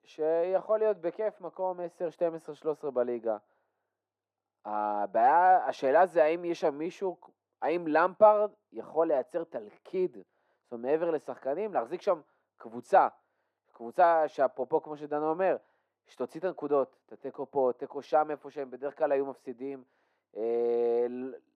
שיכול להיות בכיף מקום 10, 12, 13 בליגה. הבעיה, השאלה זה האם יש שם מישהו, האם למפרד יכול לייצר תלכיד, זאת אומרת, מעבר לשחקנים, להחזיק שם קבוצה, קבוצה שאפרופו, כמו שדנו אומר, שתוציא את הנקודות, את התיקו פה, תיקו שם, איפה שהם בדרך כלל היו מפסידים.